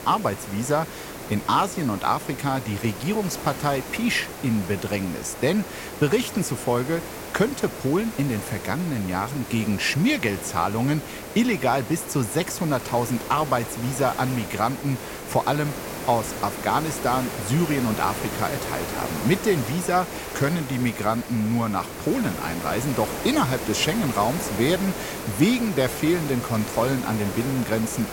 Arbeitsvisa in Asien und Afrika die Regierungspartei PiS in Bedrängnis. Denn Berichten zufolge könnte Polen in den vergangenen Jahren gegen Schmiergeldzahlungen illegal bis zu 600.000 Arbeitsvisa an Migranten, vor allem aus Afghanistan, Syrien und Afrika, erteilt haben. Mit den Visa können die Migranten nur nach Polen einreisen, doch innerhalb des Schengen-Raums werden wegen der fehlenden Kontrollen an den Binnengrenzen